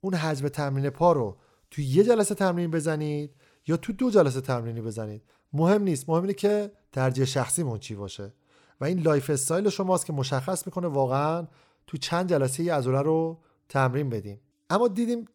اون حجم تمرین پا رو تو یه جلسه تمرین بزنید یا تو دو جلسه تمرینی بزنید مهم نیست مهم اینه که ترجیح شخصی چی باشه و این لایف استایل شماست که مشخص میکنه واقعا تو چند جلسه ای رو تمرین بدیم اما دیدیم